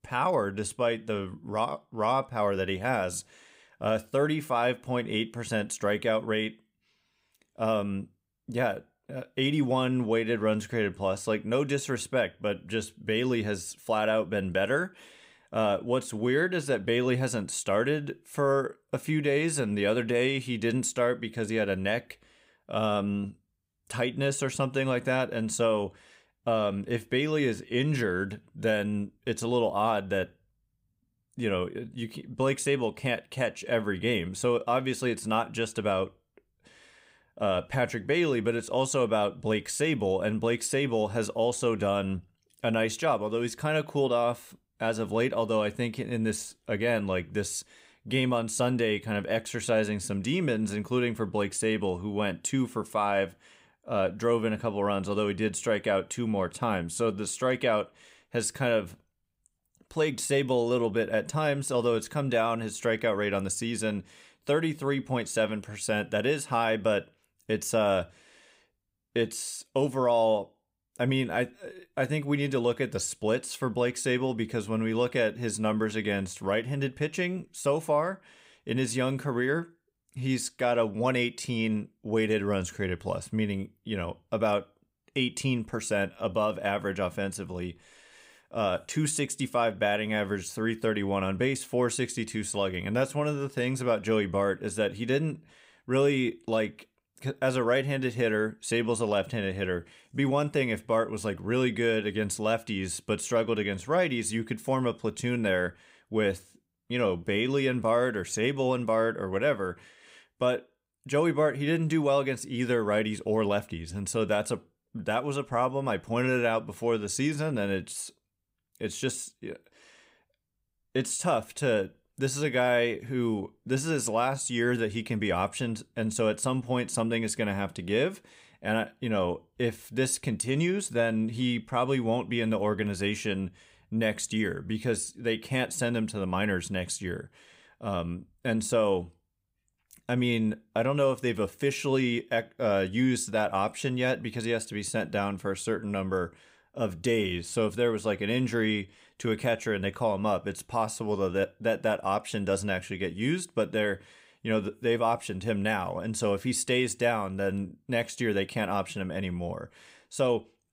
power despite the raw raw power that he has. A uh, 35.8% strikeout rate. Um yeah, uh, 81 weighted runs created plus. Like no disrespect, but just Bailey has flat out been better. Uh what's weird is that Bailey hasn't started for a few days and the other day he didn't start because he had a neck. Um Tightness or something like that. And so um, if Bailey is injured, then it's a little odd that, you know, you Blake Sable can't catch every game. So obviously it's not just about uh, Patrick Bailey, but it's also about Blake Sable. And Blake Sable has also done a nice job, although he's kind of cooled off as of late. Although I think in this, again, like this game on Sunday, kind of exercising some demons, including for Blake Sable, who went two for five. Uh, drove in a couple runs although he did strike out two more times. So the strikeout has kind of plagued Sable a little bit at times although it's come down his strikeout rate on the season 33.7% that is high but it's uh it's overall I mean I I think we need to look at the splits for Blake Sable because when we look at his numbers against right-handed pitching so far in his young career, He's got a 118 weighted runs created plus, meaning, you know, about 18% above average offensively. Uh, 265 batting average, 331 on base, 462 slugging. And that's one of the things about Joey Bart is that he didn't really like, as a right handed hitter, Sable's a left handed hitter. It'd be one thing if Bart was like really good against lefties, but struggled against righties, you could form a platoon there with, you know, Bailey and Bart or Sable and Bart or whatever. But Joey Bart, he didn't do well against either righties or lefties, and so that's a that was a problem. I pointed it out before the season, and it's it's just it's tough to. This is a guy who this is his last year that he can be optioned, and so at some point something is going to have to give. And I, you know, if this continues, then he probably won't be in the organization next year because they can't send him to the minors next year, um, and so. I mean, I don't know if they've officially uh, used that option yet because he has to be sent down for a certain number of days. So if there was like an injury to a catcher and they call him up, it's possible that that option doesn't actually get used, but they're, you know, they've optioned him now. And so if he stays down, then next year they can't option him anymore. So